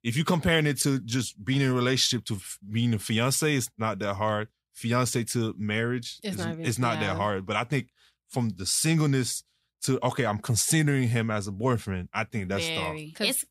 if you are comparing it to just being in a relationship to f- being a fiance, it's not that hard. Fiance to marriage, it's, it's not, it's not that hard. But I think from the singleness. To, okay, I'm considering him as a boyfriend. I think that's scary. tough. It's